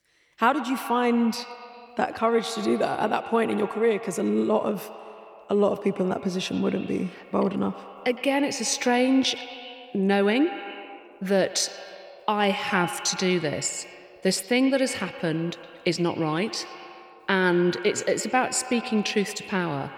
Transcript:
How did you find that courage to do that at that point in your career? Because a lot of a lot of people in that position wouldn't be bold enough. Again, it's a strange knowing that I have to do this. This thing that has happened is not right, and it's, it's about speaking truth to power